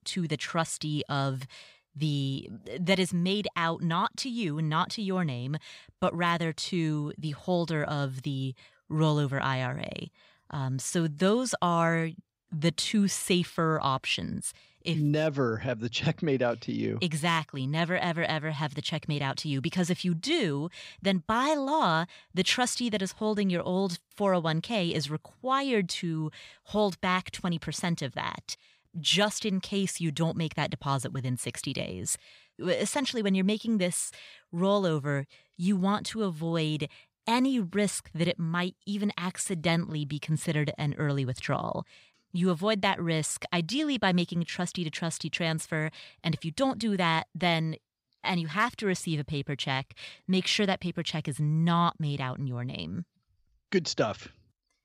to the trustee of the, that is made out not to you, not to your name, but rather to the holder of the rollover IRA. Um, so those are the two safer options. If, never have the check made out to you. Exactly. Never, ever, ever have the check made out to you. Because if you do, then by law, the trustee that is holding your old 401k is required to hold back 20% of that just in case you don't make that deposit within 60 days. Essentially, when you're making this rollover, you want to avoid any risk that it might even accidentally be considered an early withdrawal. You avoid that risk, ideally by making a trustee to trustee transfer. And if you don't do that, then, and you have to receive a paper check, make sure that paper check is not made out in your name. Good stuff.